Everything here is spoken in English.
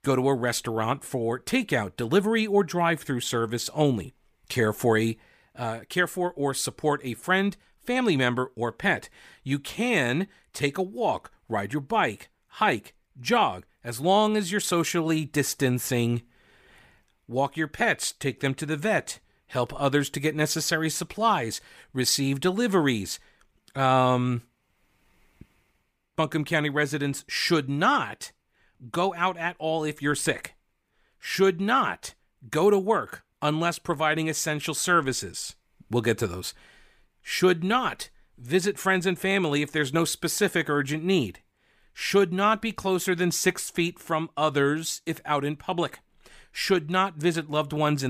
go to a restaurant for takeout, delivery, or drive-through service only. Care for a uh, care for or support a friend. Family member or pet. You can take a walk, ride your bike, hike, jog, as long as you're socially distancing. Walk your pets, take them to the vet, help others to get necessary supplies, receive deliveries. Um, Buncombe County residents should not go out at all if you're sick, should not go to work unless providing essential services. We'll get to those. Should not visit friends and family if there's no specific urgent need. Should not be closer than six feet from others if out in public. Should not visit loved ones